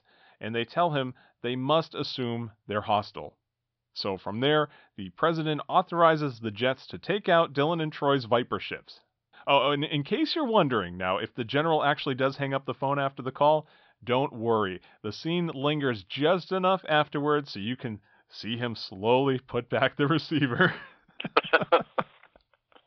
And they tell him they must assume they're hostile. So from there, the president authorizes the jets to take out Dylan and Troy's Viper ships. Oh, and in case you're wondering now, if the general actually does hang up the phone after the call, don't worry. The scene lingers just enough afterwards so you can see him slowly put back the receiver.